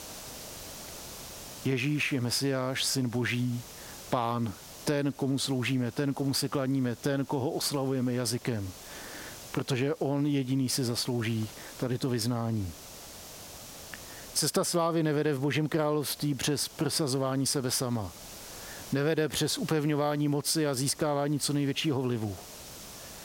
Ježíš je Mesiáš, syn boží, pán, ten, komu sloužíme, ten, komu se kladíme, ten, koho oslavujeme jazykem, protože on jediný si zaslouží tady to vyznání. Cesta slávy nevede v božím království přes prosazování sebe sama. Nevede přes upevňování moci a získávání co největšího vlivu.